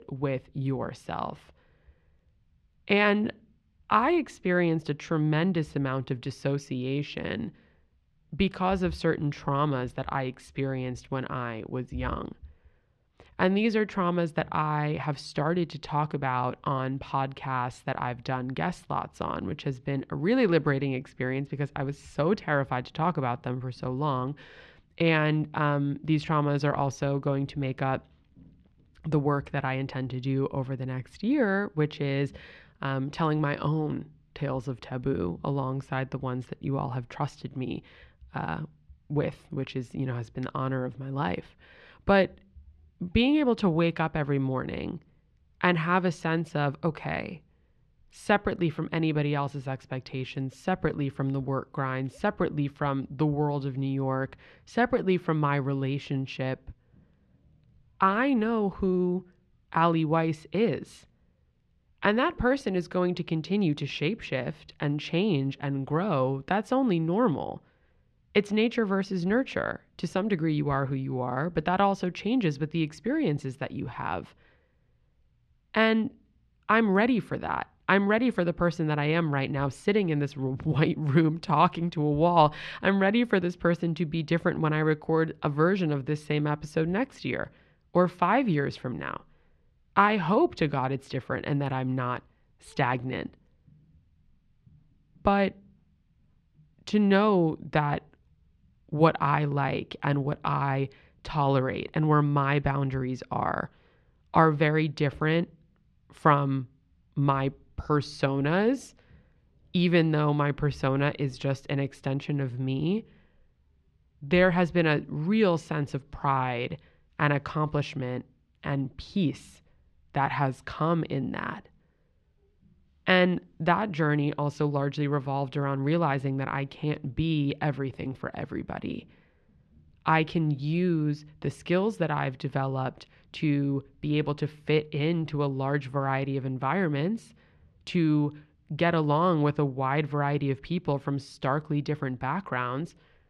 with yourself. And I experienced a tremendous amount of dissociation. Because of certain traumas that I experienced when I was young. And these are traumas that I have started to talk about on podcasts that I've done guest slots on, which has been a really liberating experience because I was so terrified to talk about them for so long. And um, these traumas are also going to make up the work that I intend to do over the next year, which is um, telling my own tales of taboo alongside the ones that you all have trusted me. Uh, with which is you know has been the honor of my life, but being able to wake up every morning and have a sense of okay, separately from anybody else's expectations, separately from the work grind, separately from the world of New York, separately from my relationship, I know who Ali Weiss is, and that person is going to continue to shape shift and change and grow. That's only normal. It's nature versus nurture. To some degree, you are who you are, but that also changes with the experiences that you have. And I'm ready for that. I'm ready for the person that I am right now, sitting in this room, white room talking to a wall. I'm ready for this person to be different when I record a version of this same episode next year or five years from now. I hope to God it's different and that I'm not stagnant. But to know that. What I like and what I tolerate, and where my boundaries are, are very different from my personas, even though my persona is just an extension of me. There has been a real sense of pride and accomplishment and peace that has come in that. And that journey also largely revolved around realizing that I can't be everything for everybody. I can use the skills that I've developed to be able to fit into a large variety of environments, to get along with a wide variety of people from starkly different backgrounds.